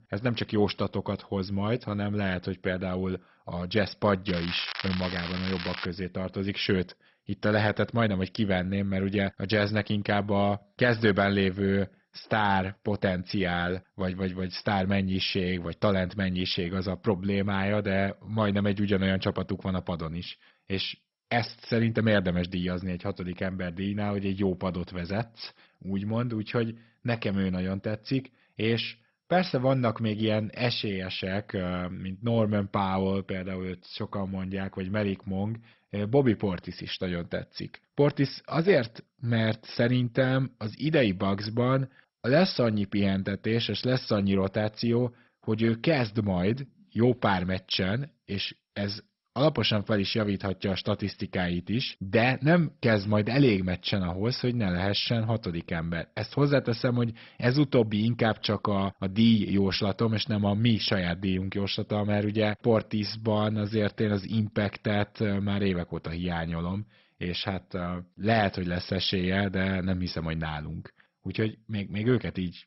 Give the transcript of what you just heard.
Ez nem csak jó statokat hoz majd, hanem lehet, hogy például a jazz padja is önmagában a jobbak közé tartozik, sőt, itt a lehetett majdnem, hogy kivenném, mert ugye a jazznek inkább a kezdőben lévő sztár potenciál, vagy, vagy, vagy sztár mennyiség, vagy talent mennyiség az a problémája, de majdnem egy ugyanolyan csapatuk van a padon is. És ezt szerintem érdemes díjazni egy hatodik ember díjnál, hogy egy jó padot vezetsz, úgymond, úgyhogy nekem ő nagyon tetszik, és persze vannak még ilyen esélyesek, mint Norman Powell, például őt sokan mondják, vagy Melik Mong, Bobby Portis is nagyon tetszik. Portis azért, mert szerintem az idei Bugsban lesz annyi pihentetés, és lesz annyi rotáció, hogy ő kezd majd jó pár meccsen, és ez alaposan fel is javíthatja a statisztikáit is, de nem kezd majd elég meccsen ahhoz, hogy ne lehessen hatodik ember. Ezt hozzáteszem, hogy ez utóbbi inkább csak a, a díj jóslatom, és nem a mi saját díjunk jóslata, mert ugye Portisban azért én az impactet már évek óta hiányolom, és hát lehet, hogy lesz esélye, de nem hiszem, hogy nálunk. Úgyhogy még, még őket így